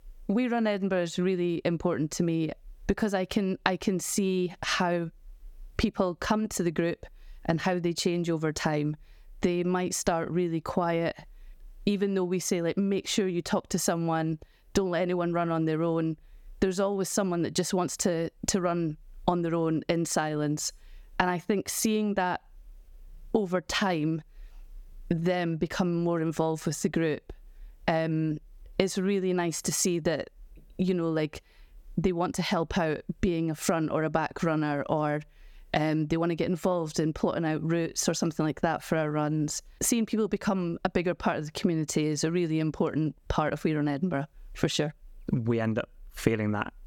We Run Edinburgh is really important to me because I can I can see how people come to the group and how they change over time. They might start really quiet, even though we say like make sure you talk to someone, don't let anyone run on their own. There's always someone that just wants to to run on their own in silence, and I think seeing that over time, them become more involved with the group, um, it's really nice to see that, you know, like they want to help out, being a front or a back runner, or um, they want to get involved in plotting out routes or something like that for our runs. Seeing people become a bigger part of the community is a really important part of we run Edinburgh for sure. We end up feeling that